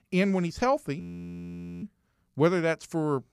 and when he's healthy, whether that's for